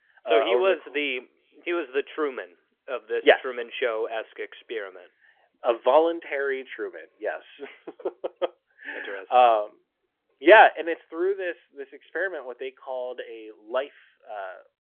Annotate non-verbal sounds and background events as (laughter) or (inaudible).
so uh, he was rec- the he was the truman of this yes. Truman show-esque experiment. A voluntary Truman, yes. (laughs) Interesting. Um, yeah, and it's through this this experiment, what they called a life,